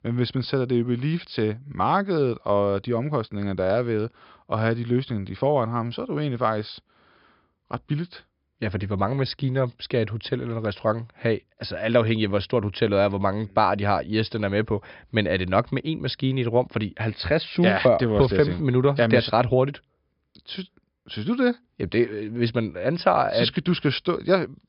men hvis man sætter det i belief til markedet og de omkostninger, der er ved at have de løsninger, de foran ham, så er det jo egentlig faktisk ret billigt. Ja, fordi hvor mange maskiner skal et hotel eller en restaurant have? Altså alt afhængig af, hvor stort hotellet er, hvor mange bar de har, iesten den er med på. Men er det nok med en maskine i et rum? Fordi 50 super ja, på 15 tænke. minutter, ja, det er ret hurtigt. T- Synes du det? Ja, hvis man antager, at... Så skal at... du skal stå... Ja,